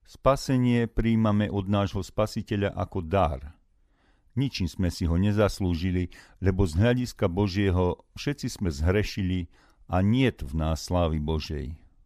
Spasenie príjmame od nášho spasiteľa ako dar. Ničím sme si ho nezaslúžili, lebo z hľadiska Božieho všetci sme zhrešili a niet v nás slávy Božej